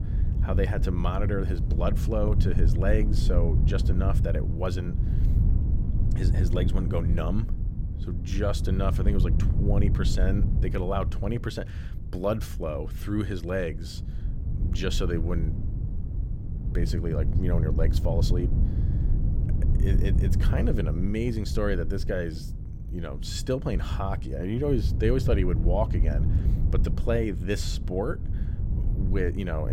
how they had to monitor his blood flow to his legs so just enough that it wasn't his, his legs wouldn't go numb. So, just enough, I think it was like 20%. They could allow 20% blood flow through his legs just so they wouldn't basically, like, you know, when your legs fall asleep. It, it, it's kind of an amazing story that this guy's, you know, still playing hockey. And you'd always, they always thought he would walk again, but to play this sport with, you know,